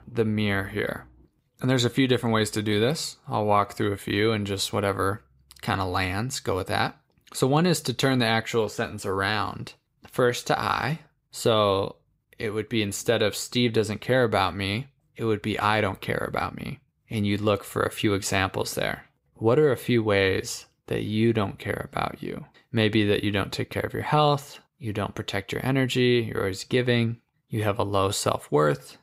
the mirror here. And there's a few different ways to do this. I'll walk through a few and just whatever kind of lands, go with that. So one is to turn the actual sentence around first to I. So it would be instead of Steve doesn't care about me, it would be I don't care about me. And you'd look for a few examples there. What are a few ways? That you don't care about you. Maybe that you don't take care of your health, you don't protect your energy, you're always giving, you have a low self worth,